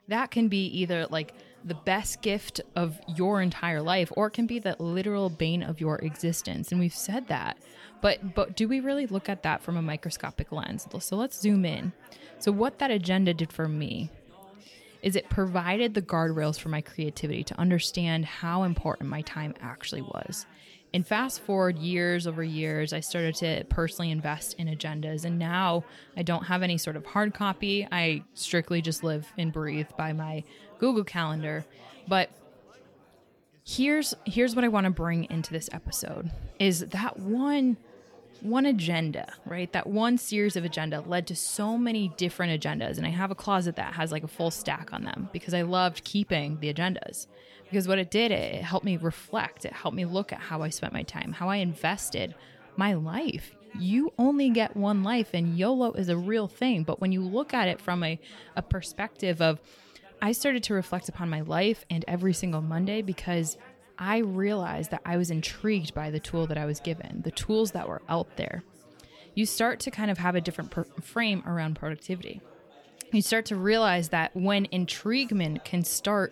that can be either like, the best gift of your entire life or it can be that literal bane of your existence and we've said that but but do we really look at that from a microscopic lens so let's zoom in so what that agenda did for me is it provided the guardrails for my creativity to understand how important my time actually was. And fast forward years over years I started to personally invest in agendas and now I don't have any sort of hard copy I strictly just live and breathe by my Google calendar but here's here's what I want to bring into this episode is that one one agenda right that one series of agenda led to so many different agendas and i have a closet that has like a full stack on them because i loved keeping the agendas because what it did it helped me reflect it helped me look at how i spent my time how i invested my life you only get one life and yolo is a real thing but when you look at it from a a perspective of i started to reflect upon my life and every single monday because I realized that I was intrigued by the tool that I was given, the tools that were out there. You start to kind of have a different pr- frame around productivity. You start to realize that when intriguement can start